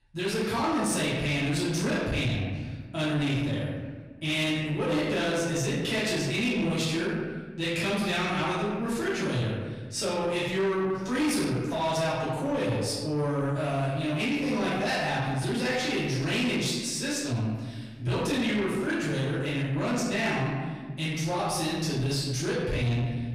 there's a condensate pan. There's a drip pan underneath there and what it does is it catches any moisture that comes down out of the refrigerator so if your freezer thaws out the coils or uh, you know anything like that happens there's actually a drainage system built into your refrigerator and it runs down and drops into this drip pan